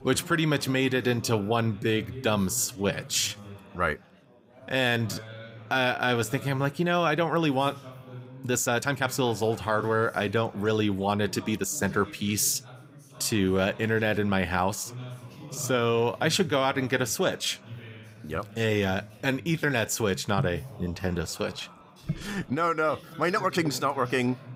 Which pretty much made it into one big dumb switch right and I, I was thinking I'm like, you know I don't really want this uh, time capsules old hardware I don't really want it to be the centerpiece to uh, internet in my house so I should go out and get a switch yep a uh, an Ethernet switch not a Nintendo switch no no my networking's not working